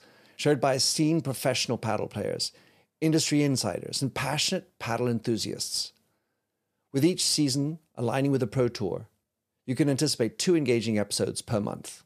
shared by esteemed professional paddle players industry insiders and passionate paddle enthusiasts. with each season aligning with a pro tour, you can anticipate two engaging episodes per month.